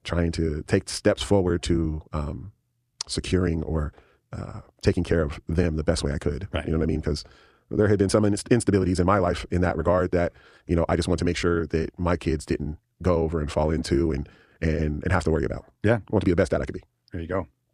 Trying to take steps forward to um, securing or uh, taking care of them the best way I could. Right, you know what I mean? Because there had been some inst- instabilities in my life in that regard. That you know, I just wanted to make sure that my kids didn't go over and fall into and and and have to worry about. Yeah, I want to be the best dad I could be. There you go.